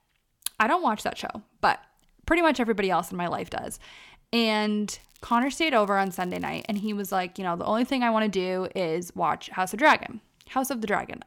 i don't watch that show but pretty much everybody else in my life does and connor stayed over on sunday night and he was like you know the only thing i want to do is watch house of dragon house of the dragon